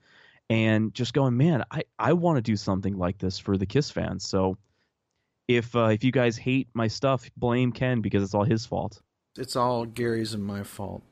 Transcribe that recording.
and just going, man, I I want to do something like this for the Kiss fans. So if uh, if you guys hate my stuff, blame Ken because it's all his fault. It's all Gary's and my fault.